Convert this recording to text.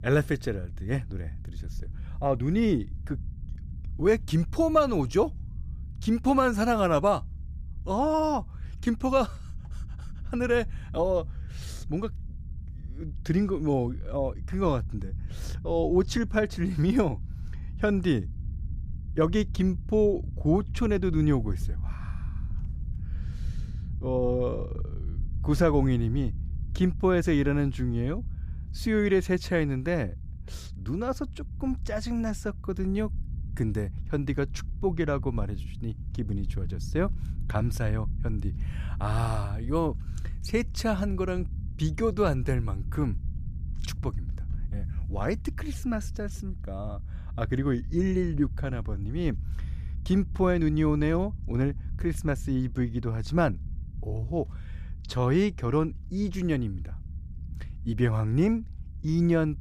엘라핏 제럴드의 노래 들으셨어요. 아, 눈이 그왜 김포만 오죠? 김포만 사랑하나 봐. 아! 김포가 하늘에 어 뭔가 드린 거뭐그거 뭐, 어, 같은데 어, 5787님이요 현디 여기 김포 고촌에도 눈이 오고 있어요 9 4 0인님이 김포에서 일하는 중이에요 수요일에 세차했는데 눈 와서 조금 짜증났었거든요 근데 현디가 축복이라고 말해주시니 기분이 좋아졌어요 감사해요 현디 아 이거 세차한 거랑 비교도 안될 만큼 축복입니다. 예. 화이트 크리스마스잖습니까. 아 그리고 1 1 6하나번 님이 김포의 눈이 오네요. 오늘 크리스마스 이브이기도 하지만 오호. 저희 결혼 2주년입니다. 이병황님 2년